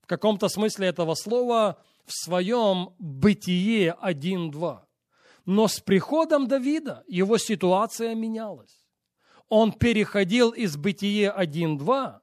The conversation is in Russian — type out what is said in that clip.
в каком-то смысле этого слова, в своем бытие 1-2. Но с приходом Давида его ситуация менялась. Он переходил из бытия